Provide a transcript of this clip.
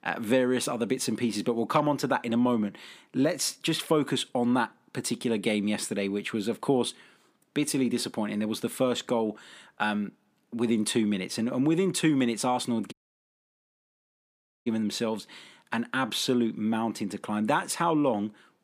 uh, various other bits and pieces, but we'll come on to that in a moment. Let's just focus on that particular game yesterday, which was, of course, bitterly disappointing. There was the first goal um, within two minutes, and, and within two minutes, Arsenal had given themselves an absolute mountain to climb. That's how long